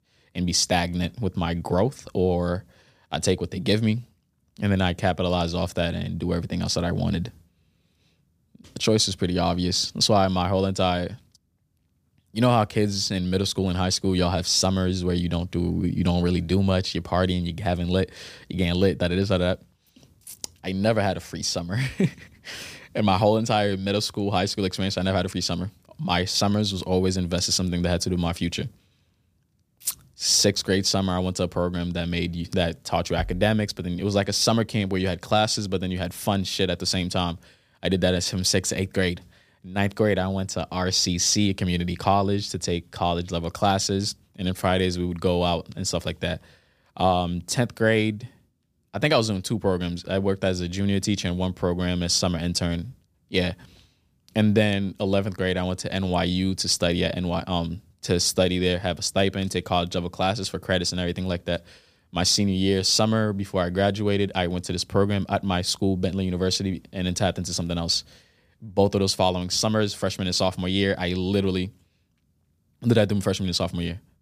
and be stagnant with my growth, or I take what they give me and then I capitalize off that and do everything else that I wanted. The choice is pretty obvious. That's why my whole entire you know how kids in middle school and high school y'all have summers where you don't do you don't really do much. You are partying, you are lit, you getting lit. That it is like that. I never had a free summer in my whole entire middle school, high school experience. I never had a free summer. My summers was always invested in something that had to do with my future. Sixth grade summer, I went to a program that made you, that taught you academics, but then it was like a summer camp where you had classes, but then you had fun shit at the same time. I did that as from sixth to eighth grade. Ninth grade, I went to RCC a Community College to take college level classes, and then Fridays we would go out and stuff like that. Um, tenth grade, I think I was in two programs. I worked as a junior teacher in one program as summer intern, yeah. And then eleventh grade, I went to NYU to study at NY um, to study there, have a stipend, take college level classes for credits and everything like that. My senior year, summer before I graduated, I went to this program at my school, Bentley University, and then tapped into something else both of those following summers, freshman and sophomore year, I literally what did I do in freshman and sophomore year.